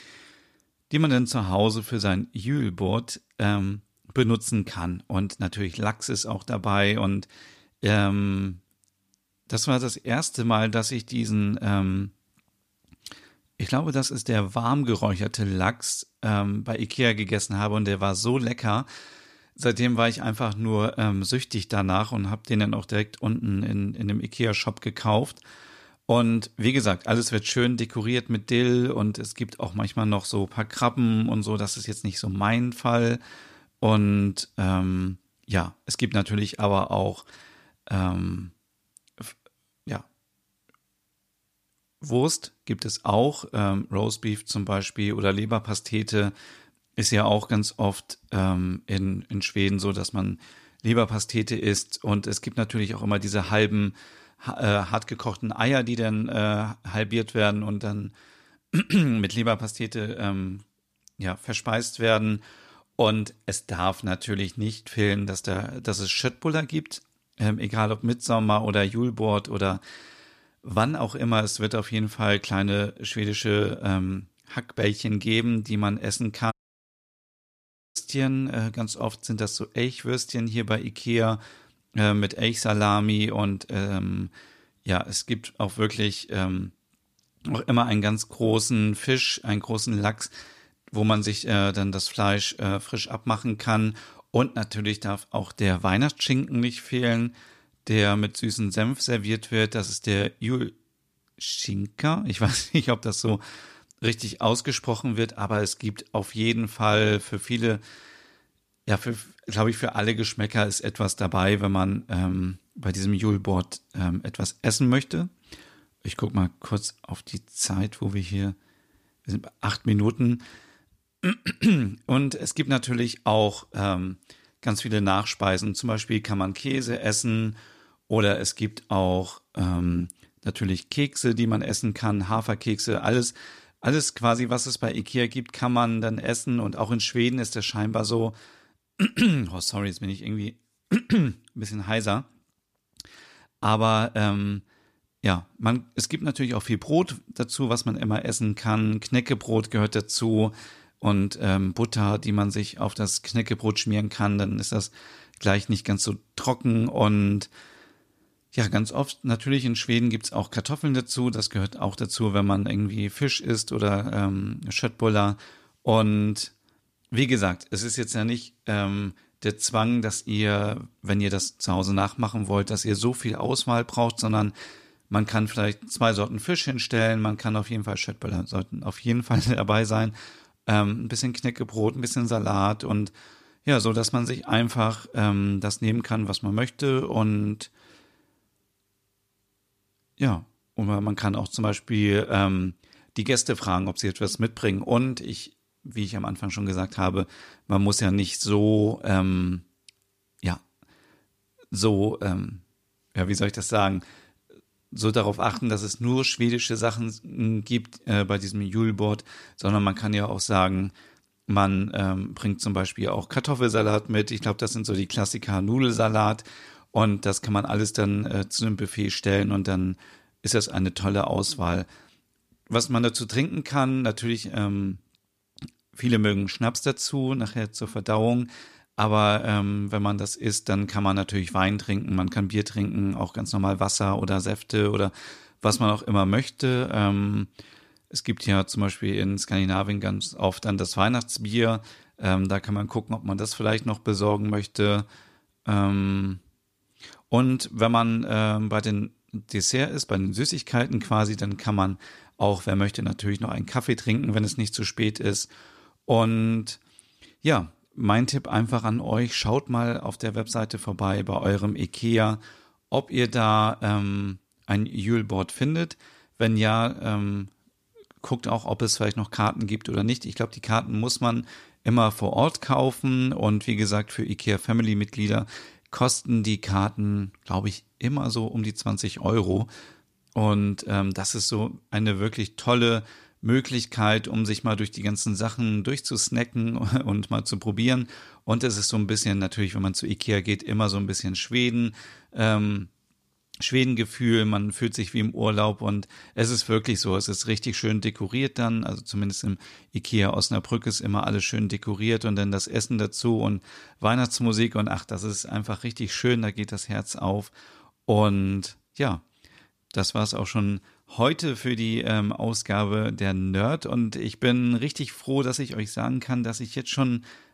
die man dann zu Hause für sein Jüwelbord ähm, benutzen kann. Und natürlich Lachs ist auch dabei und ähm, das war das erste Mal, dass ich diesen, ähm, ich glaube, das ist der warmgeräucherte Lachs ähm, bei Ikea gegessen habe und der war so lecker, Seitdem war ich einfach nur ähm, süchtig danach und habe den dann auch direkt unten in, in dem Ikea Shop gekauft und wie gesagt alles wird schön dekoriert mit Dill und es gibt auch manchmal noch so ein paar Krabben und so das ist jetzt nicht so mein Fall und ähm, ja es gibt natürlich aber auch ähm, ja Wurst gibt es auch ähm, Rosebeef zum Beispiel oder Leberpastete ist ja auch ganz oft ähm, in, in Schweden so, dass man Leberpastete isst. Und es gibt natürlich auch immer diese halben, ha- äh, hart gekochten Eier, die dann äh, halbiert werden und dann mit Leberpastete ähm, ja, verspeist werden. Und es darf natürlich nicht fehlen, dass da dass es Schöttbulla gibt, ähm, egal ob Mitsommer oder Julbord oder wann auch immer. Es wird auf jeden Fall kleine schwedische ähm, Hackbällchen geben, die man essen kann. Würstchen. Äh, ganz oft sind das so Elchwürstchen hier bei Ikea äh, mit Elchsalami und ähm, ja, es gibt auch wirklich ähm, auch immer einen ganz großen Fisch, einen großen Lachs, wo man sich äh, dann das Fleisch äh, frisch abmachen kann. Und natürlich darf auch der Weihnachtsschinken nicht fehlen, der mit süßen Senf serviert wird. Das ist der Julschinka. Ich weiß nicht, ob das so richtig ausgesprochen wird, aber es gibt auf jeden Fall für viele, ja, für, glaube ich, für alle Geschmäcker ist etwas dabei, wenn man ähm, bei diesem Juleboard, ähm etwas essen möchte. Ich gucke mal kurz auf die Zeit, wo wir hier wir sind, bei acht Minuten. Und es gibt natürlich auch ähm, ganz viele Nachspeisen, zum Beispiel kann man Käse essen oder es gibt auch ähm, natürlich Kekse, die man essen kann, Haferkekse, alles. Alles quasi, was es bei IKEA gibt, kann man dann essen und auch in Schweden ist das scheinbar so. Oh, sorry, jetzt bin ich irgendwie ein bisschen heiser. Aber ähm, ja, man, es gibt natürlich auch viel Brot dazu, was man immer essen kann. Knäckebrot gehört dazu und ähm, Butter, die man sich auf das Knäckebrot schmieren kann, dann ist das gleich nicht ganz so trocken und ja, ganz oft, natürlich in Schweden gibt es auch Kartoffeln dazu, das gehört auch dazu, wenn man irgendwie Fisch isst oder ähm, Schöttbullar und wie gesagt, es ist jetzt ja nicht ähm, der Zwang, dass ihr, wenn ihr das zu Hause nachmachen wollt, dass ihr so viel Auswahl braucht, sondern man kann vielleicht zwei Sorten Fisch hinstellen, man kann auf jeden Fall Schötbuller sollten auf jeden Fall dabei sein, ähm, ein bisschen Knäckebrot, ein bisschen Salat und ja, so dass man sich einfach ähm, das nehmen kann, was man möchte und ja, und man kann auch zum Beispiel ähm, die Gäste fragen, ob sie etwas mitbringen. Und ich, wie ich am Anfang schon gesagt habe, man muss ja nicht so, ähm, ja, so, ähm, ja, wie soll ich das sagen, so darauf achten, dass es nur schwedische Sachen gibt äh, bei diesem Julbord, sondern man kann ja auch sagen, man ähm, bringt zum Beispiel auch Kartoffelsalat mit. Ich glaube, das sind so die Klassiker, Nudelsalat. Und das kann man alles dann äh, zu einem Buffet stellen und dann ist das eine tolle Auswahl. Was man dazu trinken kann, natürlich, ähm, viele mögen Schnaps dazu, nachher zur Verdauung. Aber ähm, wenn man das isst, dann kann man natürlich Wein trinken. Man kann Bier trinken, auch ganz normal Wasser oder Säfte oder was man auch immer möchte. Ähm, es gibt ja zum Beispiel in Skandinavien ganz oft dann das Weihnachtsbier. Ähm, da kann man gucken, ob man das vielleicht noch besorgen möchte. Ähm, und wenn man ähm, bei den Desserts ist, bei den Süßigkeiten quasi, dann kann man auch, wer möchte, natürlich noch einen Kaffee trinken, wenn es nicht zu spät ist. Und ja, mein Tipp einfach an euch, schaut mal auf der Webseite vorbei, bei eurem IKEA, ob ihr da ähm, ein Juleboard findet. Wenn ja, ähm, guckt auch, ob es vielleicht noch Karten gibt oder nicht. Ich glaube, die Karten muss man immer vor Ort kaufen. Und wie gesagt, für IKEA Family-Mitglieder. Kosten die Karten, glaube ich, immer so um die 20 Euro. Und ähm, das ist so eine wirklich tolle Möglichkeit, um sich mal durch die ganzen Sachen durchzusnacken und mal zu probieren. Und es ist so ein bisschen, natürlich, wenn man zu Ikea geht, immer so ein bisschen Schweden. Ähm Schwedengefühl, man fühlt sich wie im Urlaub und es ist wirklich so, es ist richtig schön dekoriert dann. Also zumindest im Ikea Osnabrück ist immer alles schön dekoriert und dann das Essen dazu und Weihnachtsmusik und ach, das ist einfach richtig schön, da geht das Herz auf. Und ja, das war es auch schon heute für die ähm, Ausgabe der Nerd und ich bin richtig froh, dass ich euch sagen kann, dass ich jetzt schon